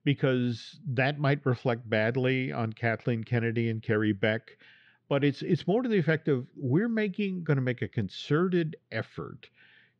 because that might reflect badly on Kathleen Kennedy and Carrie Beck, but it's it's more to the effect of we're making going to make a concerted effort